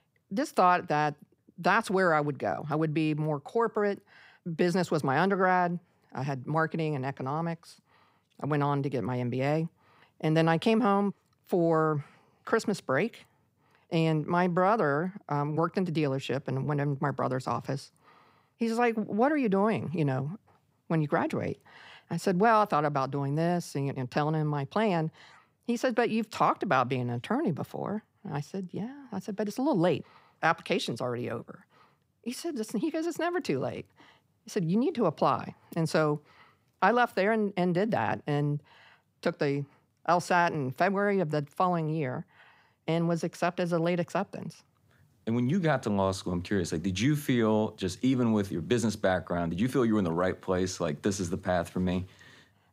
this thought that that's where I would go. I would be more corporate. Business was my undergrad, I had marketing and economics. I went on to get my MBA. And then I came home for Christmas break. And my brother um, worked in the dealership and went into my brother's office. He's like, what are you doing, you know, when you graduate? I said, well, I thought about doing this and, and telling him my plan. He said, but you've talked about being an attorney before. And I said, yeah. I said, but it's a little late. Application's already over. He said, this, he goes, it's never too late. He said, you need to apply. And so I left there and, and did that and took the LSAT in February of the following year and was accepted as a late acceptance and when you got to law school i'm curious like did you feel just even with your business background did you feel you were in the right place like this is the path for me